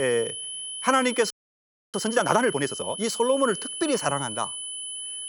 에 하나님께서 선지자 나단을 보내셔서 이 솔로몬을 특별히 사랑한다.